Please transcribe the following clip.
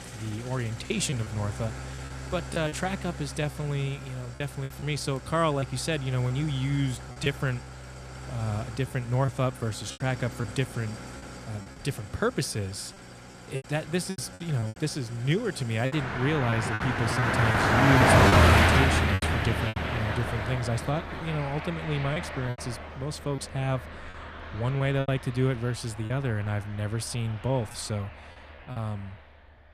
the orientation of north up but uh, track up is definitely you know definitely for me so Carl like you said you know when you use different a uh, different north up versus track up for different uh, different purposes. It that this is you know this is newer to me. I didn't realize that people sometimes used the orientations for different you know different things. I thought you know ultimately my experience is most folks have one way they like to do it versus the other, and I've never seen both. So um,